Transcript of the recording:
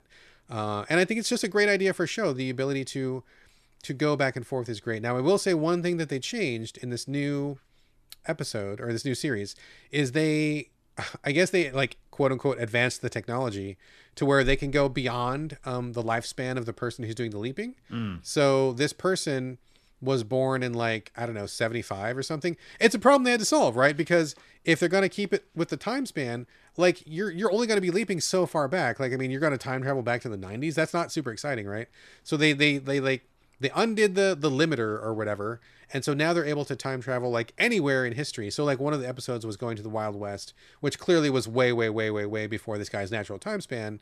uh, and I think it's just a great idea for a show. The ability to to go back and forth is great. Now I will say one thing that they changed in this new episode or this new series is they, I guess they like quote unquote advanced the technology to where they can go beyond um, the lifespan of the person who's doing the leaping. Mm. So this person was born in like, I don't know, seventy-five or something. It's a problem they had to solve, right? Because if they're gonna keep it with the time span, like you're you're only gonna be leaping so far back. Like, I mean, you're gonna time travel back to the nineties. That's not super exciting, right? So they they they like they undid the the limiter or whatever. And so now they're able to time travel like anywhere in history. So like one of the episodes was going to the Wild West, which clearly was way, way, way, way, way before this guy's natural time span.